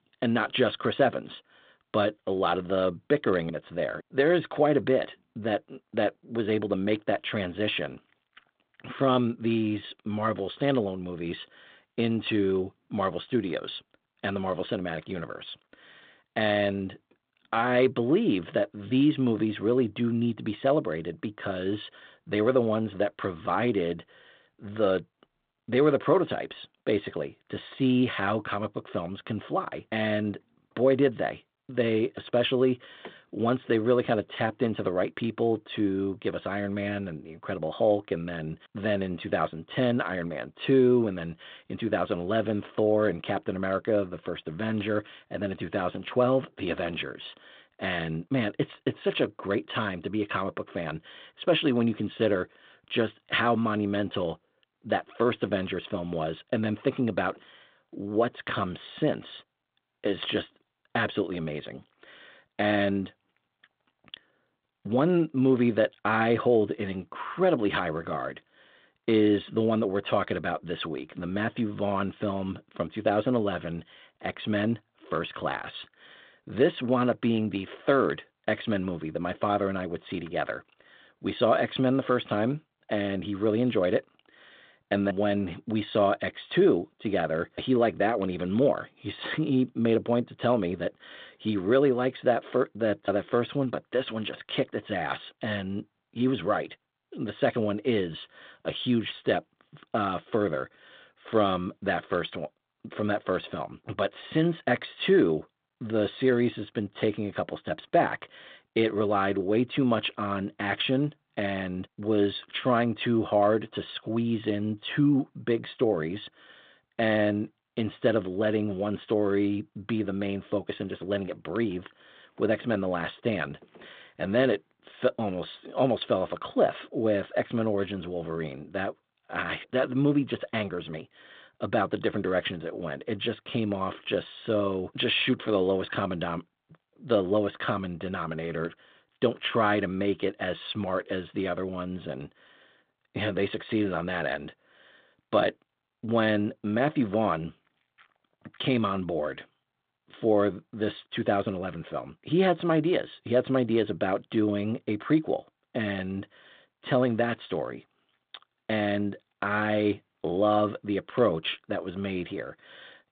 And not just Chris Evans, but a lot of the bickering that's there. There is quite a bit. That, that was able to make that transition from these marvel standalone movies into marvel studios and the marvel cinematic universe and i believe that these movies really do need to be celebrated because they were the ones that provided the they were the prototypes basically to see how comic book films can fly and boy did they they especially once they really kind of tapped into the right people to give us Iron Man and the Incredible Hulk and then then in 2010 Iron Man 2 and then in 2011 Thor and Captain America the First Avenger and then in 2012 The Avengers. And man, it's it's such a great time to be a comic book fan, especially when you consider just how monumental that First Avengers film was and then thinking about what's come since is just absolutely amazing and one movie that i hold in incredibly high regard is the one that we're talking about this week the matthew vaughn film from 2011 x-men first class this wound up being the third x-men movie that my father and i would see together we saw x-men the first time and he really enjoyed it and then when we saw X two together, he liked that one even more. He he made a point to tell me that he really likes that fir- that uh, that first one, but this one just kicked its ass. And he was right; the second one is a huge step uh, further from that first one, from that first film. But since X two, the series has been taking a couple steps back. It relied way too much on action and was trying too hard to squeeze in two big stories and instead of letting one story be the main focus and just letting it breathe with X-Men the Last Stand and then it almost almost fell off a cliff with X-Men Origins Wolverine that uh, that the movie just angers me about the different directions it went it just came off just so just shoot for the lowest common dom- the lowest common denominator don't try to make it as smart as the other ones. And you know, they succeeded on that end. But when Matthew Vaughn came on board for this 2011 film, he had some ideas. He had some ideas about doing a prequel and telling that story. And I love the approach that was made here.